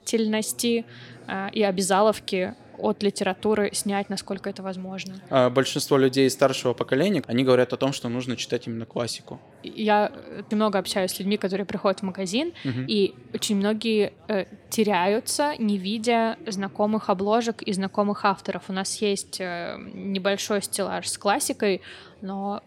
и обязаловки от литературы снять, насколько это возможно. Большинство людей старшего поколения, они говорят о том, что нужно читать именно классику. Я очень много общаюсь с людьми, которые приходят в магазин, угу. и очень многие теряются, не видя знакомых обложек и знакомых авторов. У нас есть небольшой стеллаж с классикой, но